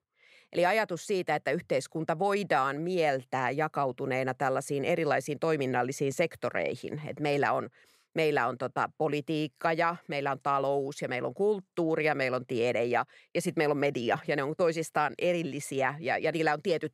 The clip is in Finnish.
Eli ajatus siitä, että yhteiskunta voidaan mieltää jakautuneena tällaisiin erilaisiin toiminnallisiin sektoreihin, että meillä on Meillä on tota politiikka ja meillä on talous ja meillä on kulttuuria, meillä on tiede ja, ja sitten meillä on media. Ja ne on toisistaan erillisiä ja, ja niillä on tietyt